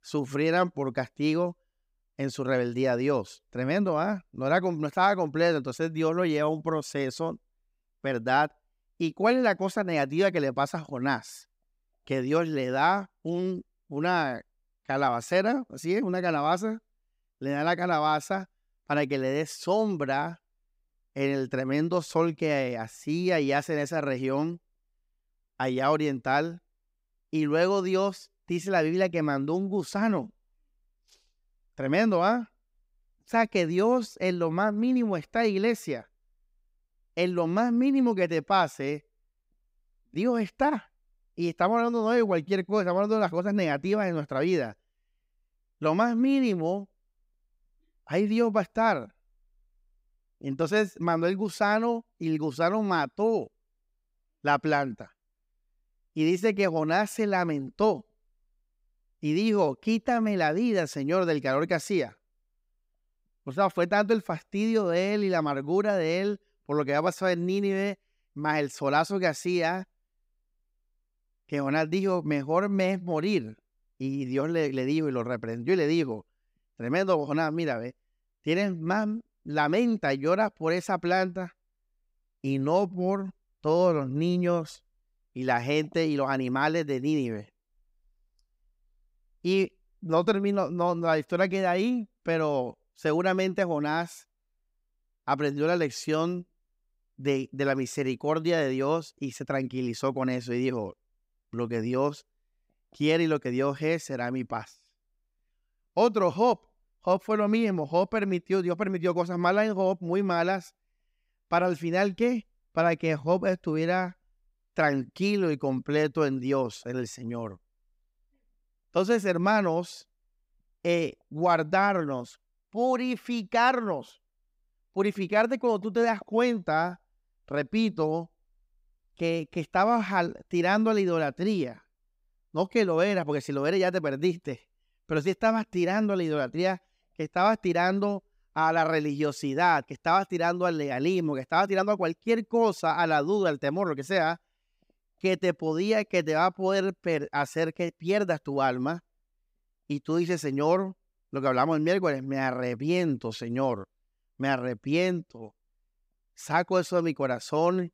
sufrieran por castigo en su rebeldía a Dios. Tremendo, ¿ah? ¿eh? No era no estaba completo, entonces Dios lo lleva a un proceso, ¿verdad? ¿Y cuál es la cosa negativa que le pasa a Jonás? Que Dios le da un, una calabacera, así es, una calabaza, le da la calabaza para que le dé sombra en el tremendo sol que hacía y hace en esa región, allá oriental, y luego Dios, dice en la Biblia, que mandó un gusano. Tremendo, ¿ah? ¿eh? O sea, que Dios en lo más mínimo está, iglesia. En lo más mínimo que te pase, Dios está. Y estamos hablando de cualquier cosa, estamos hablando de las cosas negativas en nuestra vida. Lo más mínimo, ahí Dios va a estar. Entonces mandó el gusano y el gusano mató la planta. Y dice que Jonás se lamentó y dijo: Quítame la vida, Señor, del calor que hacía. O sea, fue tanto el fastidio de él y la amargura de él por lo que había pasado en Nínive, más el solazo que hacía, que Jonás dijo: Mejor me es morir. Y Dios le, le dijo y lo reprendió y le dijo: Tremendo, Jonás, mira, ve, tienes más. Lamenta y llora por esa planta y no por todos los niños y la gente y los animales de Nínive. Y no termino, no, no, la historia queda ahí, pero seguramente Jonás aprendió la lección de, de la misericordia de Dios y se tranquilizó con eso y dijo lo que Dios quiere y lo que Dios es será mi paz. Otro Job. Job fue lo mismo, Job permitió, Dios permitió cosas malas en Job, muy malas, ¿para el final qué? Para que Job estuviera tranquilo y completo en Dios, en el Señor. Entonces, hermanos, eh, guardarnos, purificarnos. Purificarte cuando tú te das cuenta, repito, que, que estabas al, tirando a la idolatría. No que lo eras, porque si lo eres ya te perdiste, pero si estabas tirando a la idolatría. Que estabas tirando a la religiosidad, que estabas tirando al legalismo, que estabas tirando a cualquier cosa, a la duda, al temor, lo que sea, que te podía, que te va a poder hacer que pierdas tu alma. Y tú dices, Señor, lo que hablamos el miércoles, me arrepiento, Señor, me arrepiento, saco eso de mi corazón